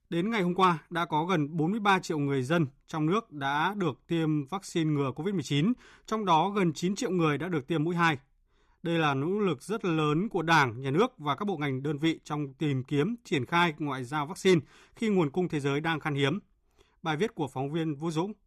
Đến ngày hôm qua, đã có gần 43 triệu người dân trong nước đã được tiêm vaccine ngừa COVID-19, trong đó gần 9 triệu người đã được tiêm mũi 2. Đây là nỗ lực rất lớn của Đảng, Nhà nước và các bộ ngành đơn vị trong tìm kiếm, triển khai ngoại giao vaccine khi nguồn cung thế giới đang khan hiếm. Bài viết của phóng viên Vũ Dũng